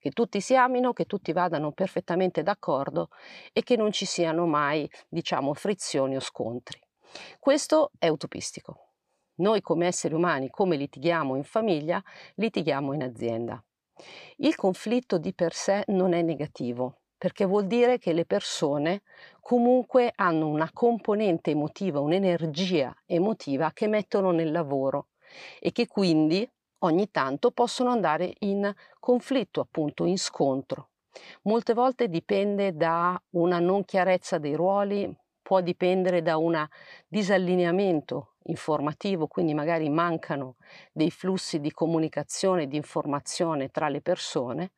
che tutti si amino, che tutti vadano perfettamente d'accordo e che non ci siano mai, diciamo, frizioni o scontri. Questo è utopistico. Noi come esseri umani, come litighiamo in famiglia, litighiamo in azienda. Il conflitto di per sé non è negativo, perché vuol dire che le persone comunque hanno una componente emotiva, un'energia emotiva che mettono nel lavoro e che quindi... Ogni tanto possono andare in conflitto appunto in scontro. Molte volte dipende da una non chiarezza dei ruoli, può dipendere da un disallineamento informativo, quindi magari mancano dei flussi di comunicazione e di informazione tra le persone,